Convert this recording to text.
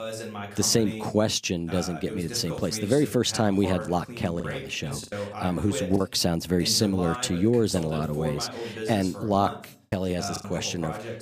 The same question doesn't get me to the same place. The very first time we had Locke Kelly on the show, um, whose work sounds very similar to yours in a lot of ways. And Locke Kelly has this question of,